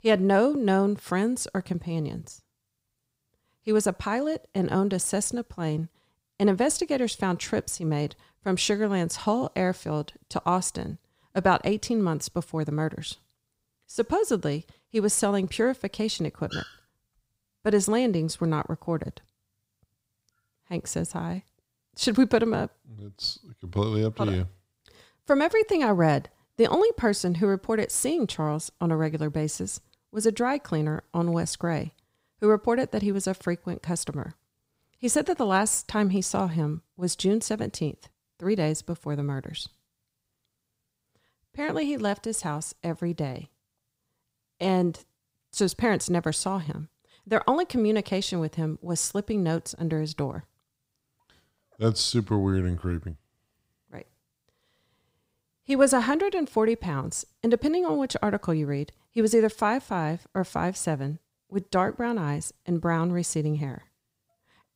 He had no known friends or companions. He was a pilot and owned a Cessna plane, and investigators found trips he made from Sugarland's Hull Airfield to Austin about 18 months before the murders. Supposedly, he was selling purification equipment, but his landings were not recorded. Hank says hi. Should we put him up? It's completely up Hold to on. you. From everything I read, the only person who reported seeing Charles on a regular basis was a dry cleaner on West Gray, who reported that he was a frequent customer. He said that the last time he saw him was June 17th, three days before the murders. Apparently, he left his house every day. And so his parents never saw him. Their only communication with him was slipping notes under his door. That's super weird and creepy. Right. He was 140 pounds, and depending on which article you read, he was either five-5 or 57, with dark brown eyes and brown receding hair.